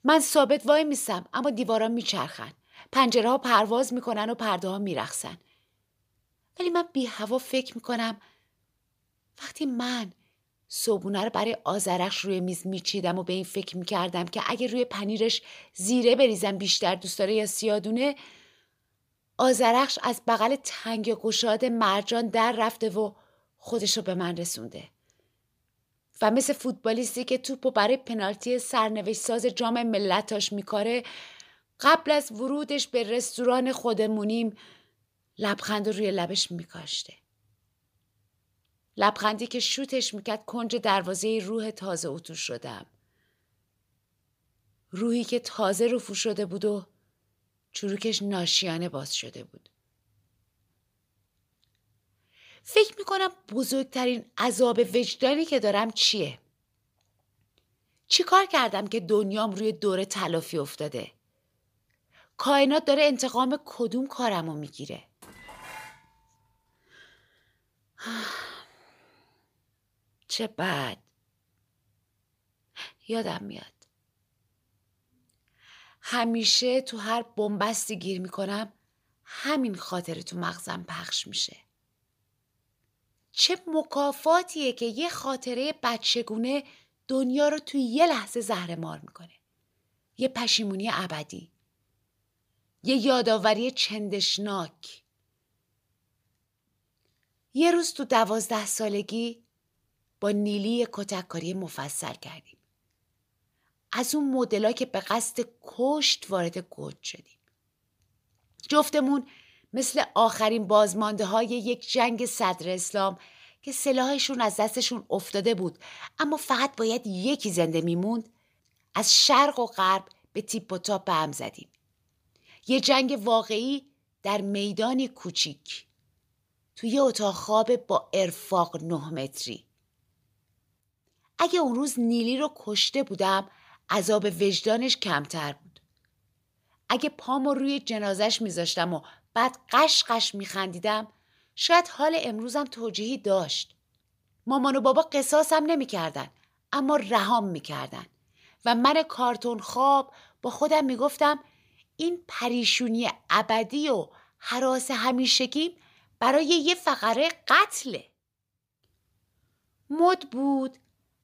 من ثابت وای میسم اما دیوارا میچرخن پنجره ها پرواز میکنن و پرده ها میرخسن ولی من بی هوا فکر میکنم وقتی من صوبونه رو برای آزرخش روی میز میچیدم و به این فکر میکردم که اگه روی پنیرش زیره بریزم بیشتر دوست داره یا سیادونه آزرخش از بغل تنگ گشاد مرجان در رفته و خودش رو به من رسونده و مثل فوتبالیستی که توپ و برای پنالتی سرنوشت ساز جام ملتاش میکاره قبل از ورودش به رستوران خودمونیم لبخند روی لبش میکاشته لبخندی که شوتش میکرد کنج دروازه روح تازه اتو شدم روحی که تازه رفو شده بود و چروکش ناشیانه باز شده بود فکر میکنم بزرگترین عذاب وجدانی که دارم چیه؟ چی کار کردم که دنیام روی دور تلافی افتاده؟ کائنات داره انتقام کدوم کارم رو میگیره؟ چه بعد؟ یادم میاد همیشه تو هر بمبستی گیر میکنم همین خاطر تو مغزم پخش میشه چه مکافاتیه که یه خاطره بچگونه دنیا رو توی یه لحظه زهر مار میکنه. یه پشیمونی ابدی یه یادآوری چندشناک. یه روز تو دوازده سالگی با نیلی کتککاری مفصل کردیم. از اون مدلا که به قصد کشت وارد گود شدیم. جفتمون مثل آخرین بازمانده های یک جنگ صدر اسلام که سلاحشون از دستشون افتاده بود اما فقط باید یکی زنده میموند از شرق و غرب به تیپ و تاپ بهم زدیم یه جنگ واقعی در میدانی کوچیک توی اتاق خواب با ارفاق نه متری اگه اون روز نیلی رو کشته بودم عذاب وجدانش کمتر بود اگه پامو روی جنازش میذاشتم و بعد قشقش میخندیدم شاید حال امروزم توجیهی داشت مامان و بابا قصاصم نمیکردن اما رهام میکردن و من کارتون خواب با خودم میگفتم این پریشونی ابدی و حراس همیشگیم برای یه فقره قتله مد بود